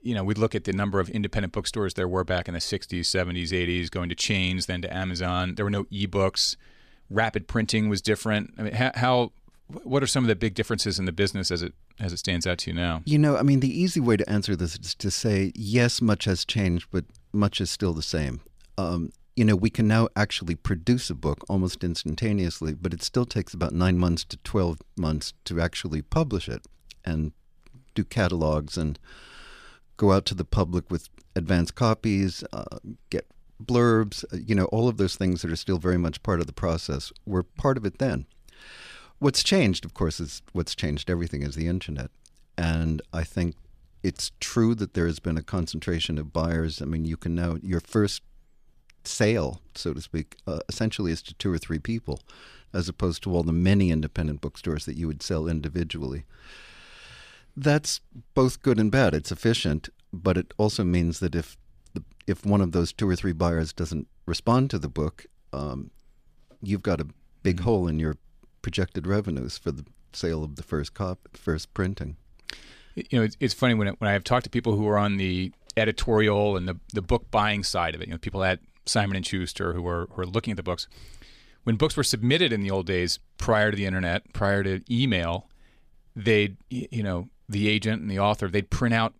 you know, we would look at the number of independent bookstores there were back in the sixties, seventies, eighties, going to chains, then to Amazon. There were no ebooks. Rapid printing was different. I mean, how what are some of the big differences in the business as it as it stands out to you now? You know, I mean, the easy way to answer this is to say yes, much has changed, but. Much is still the same. Um, you know, we can now actually produce a book almost instantaneously, but it still takes about nine months to twelve months to actually publish it and do catalogs and go out to the public with advanced copies, uh, get blurbs. You know, all of those things that are still very much part of the process were part of it then. What's changed, of course, is what's changed everything is the internet, and I think. It's true that there has been a concentration of buyers. I mean, you can now your first sale, so to speak, uh, essentially is to two or three people as opposed to all the many independent bookstores that you would sell individually. That's both good and bad. It's efficient, but it also means that if the, if one of those two or three buyers doesn't respond to the book, um, you've got a big hole in your projected revenues for the sale of the first cop first printing. You know, it's, it's funny when it, when I have talked to people who are on the editorial and the the book buying side of it. You know, people at Simon and Schuster who are who are looking at the books. When books were submitted in the old days, prior to the internet, prior to email, they you know the agent and the author they'd print out